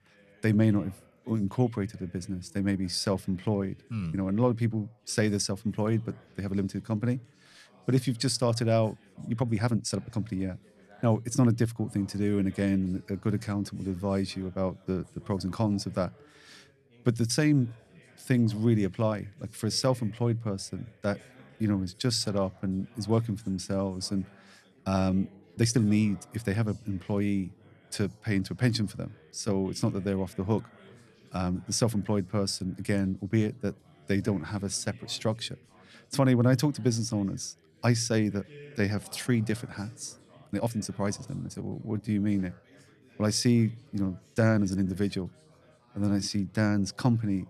they may not have incorporated a business they may be self-employed mm. you know and a lot of people say they're self-employed but they have a limited company but if you've just started out you probably haven't set up a company yet now, it's not a difficult thing to do. And again, a good accountant would advise you about the, the pros and cons of that. But the same things really apply. Like for a self employed person that, you know, is just set up and is working for themselves, and um, they still need, if they have an employee, to pay into a pension for them. So it's not that they're off the hook. Um, the self employed person, again, albeit that they don't have a separate structure. It's funny, when I talk to business owners, I say that they have three different hats. And it often surprises them and they say, Well, what do you mean it? Well, I see, you know, Dan as an individual. And then I see Dan's company